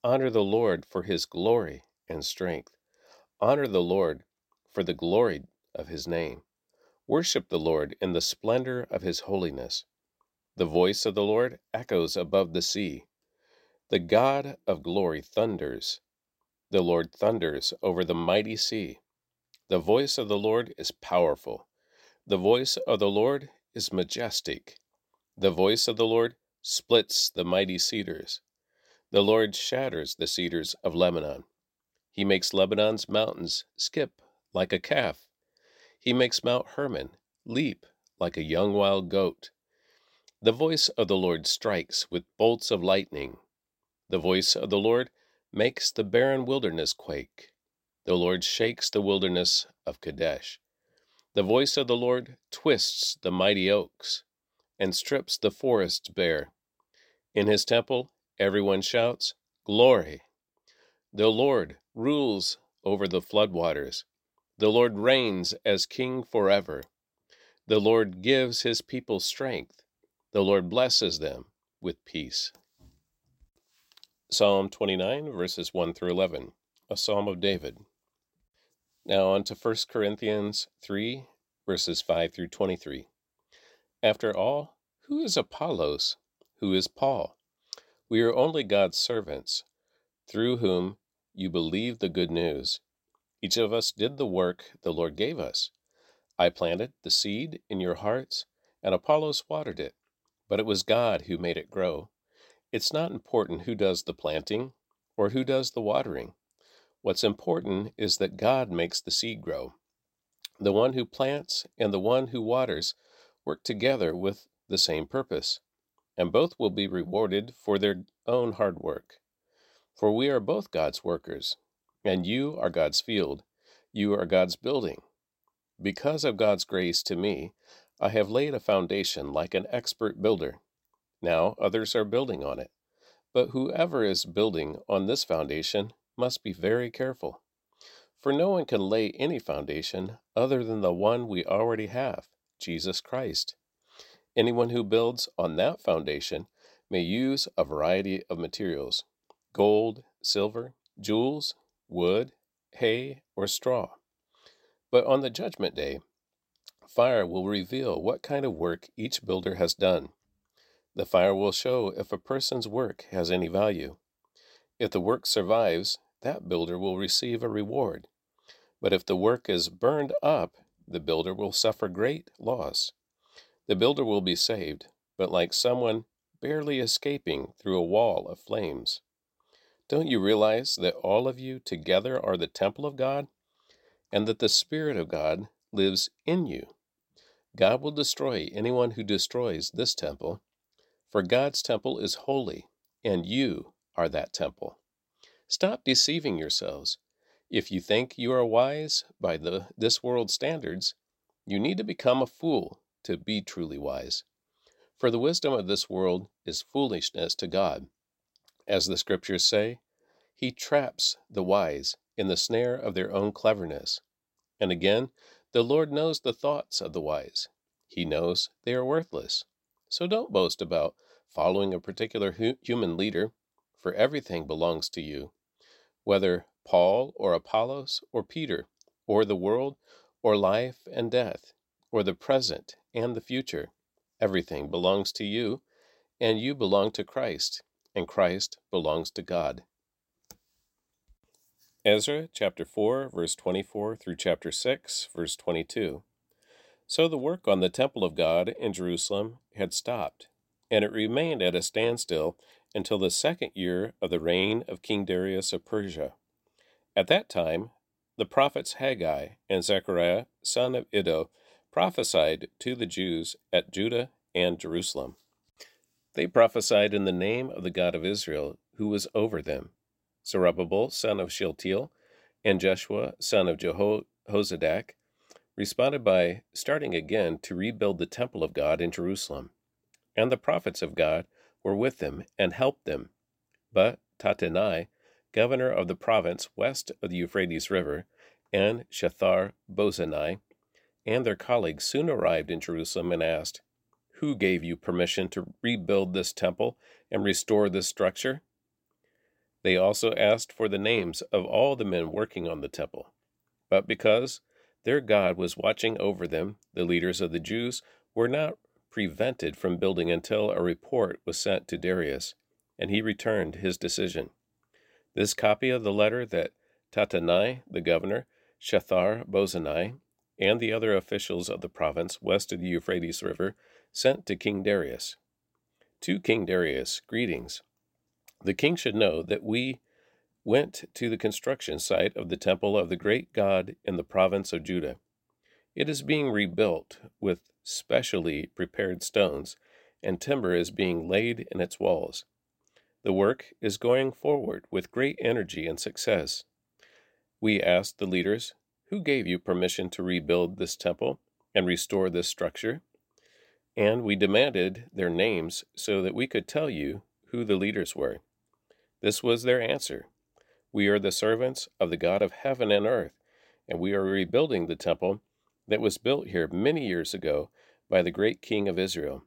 Honor the Lord for his glory and strength. Honor the Lord for the glory of His name. Worship the Lord in the splendor of His holiness. The voice of the Lord echoes above the sea. The God of glory thunders. The Lord thunders over the mighty sea. The voice of the Lord is powerful. The voice of the Lord is majestic. The voice of the Lord splits the mighty cedars. The Lord shatters the cedars of Lebanon. He makes Lebanon's mountains skip like a calf. He makes Mount Hermon leap like a young wild goat. The voice of the Lord strikes with bolts of lightning. The voice of the Lord makes the barren wilderness quake. The Lord shakes the wilderness of Kadesh. The voice of the Lord twists the mighty oaks and strips the forests bare. In his temple, everyone shouts, Glory! The Lord Rules over the flood waters. The Lord reigns as King forever. The Lord gives his people strength. The Lord blesses them with peace. Psalm 29, verses 1 through 11, a psalm of David. Now on to 1 Corinthians 3, verses 5 through 23. After all, who is Apollos? Who is Paul? We are only God's servants, through whom. You believe the good news. Each of us did the work the Lord gave us. I planted the seed in your hearts, and Apollos watered it, but it was God who made it grow. It's not important who does the planting or who does the watering. What's important is that God makes the seed grow. The one who plants and the one who waters work together with the same purpose, and both will be rewarded for their own hard work. For we are both God's workers, and you are God's field, you are God's building. Because of God's grace to me, I have laid a foundation like an expert builder. Now others are building on it. But whoever is building on this foundation must be very careful. For no one can lay any foundation other than the one we already have, Jesus Christ. Anyone who builds on that foundation may use a variety of materials. Gold, silver, jewels, wood, hay, or straw. But on the judgment day, fire will reveal what kind of work each builder has done. The fire will show if a person's work has any value. If the work survives, that builder will receive a reward. But if the work is burned up, the builder will suffer great loss. The builder will be saved, but like someone barely escaping through a wall of flames. Don't you realize that all of you together are the temple of God and that the Spirit of God lives in you? God will destroy anyone who destroys this temple, for God's temple is holy, and you are that temple. Stop deceiving yourselves. If you think you are wise by the, this world's standards, you need to become a fool to be truly wise. For the wisdom of this world is foolishness to God. As the scriptures say, he traps the wise in the snare of their own cleverness. And again, the Lord knows the thoughts of the wise. He knows they are worthless. So don't boast about following a particular hu- human leader, for everything belongs to you. Whether Paul or Apollos or Peter or the world or life and death or the present and the future, everything belongs to you, and you belong to Christ and christ belongs to god ezra chapter 4 verse 24 through chapter 6 verse 22 so the work on the temple of god in jerusalem had stopped and it remained at a standstill until the second year of the reign of king darius of persia at that time the prophets haggai and zechariah son of iddo prophesied to the jews at judah and jerusalem. They prophesied in the name of the God of Israel, who was over them. Zerubbabel, son of Shiltiel, and Joshua, son of Jehozadak, responded by starting again to rebuild the temple of God in Jerusalem. And the prophets of God were with them and helped them. But Tatanai, governor of the province west of the Euphrates River, and Shathar-bozanai and their colleagues soon arrived in Jerusalem and asked, who gave you permission to rebuild this temple and restore this structure they also asked for the names of all the men working on the temple but because their god was watching over them the leaders of the jews were not prevented from building until a report was sent to darius and he returned his decision. this copy of the letter that tatnai the governor shathar bozanai. And the other officials of the province west of the Euphrates River sent to King Darius. To King Darius, greetings. The king should know that we went to the construction site of the Temple of the Great God in the province of Judah. It is being rebuilt with specially prepared stones, and timber is being laid in its walls. The work is going forward with great energy and success. We asked the leaders. Who gave you permission to rebuild this temple and restore this structure? And we demanded their names so that we could tell you who the leaders were. This was their answer We are the servants of the God of heaven and earth, and we are rebuilding the temple that was built here many years ago by the great king of Israel.